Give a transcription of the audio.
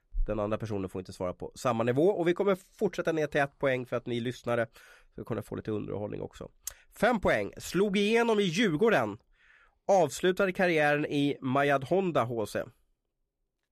den andra personen får inte svara på samma nivå och vi kommer fortsätta ner till ett poäng för att ni lyssnade. Vi kommer få lite underhållning också. Fem poäng. Slog igenom i Djurgården Avslutade karriären i Majad Honda HC.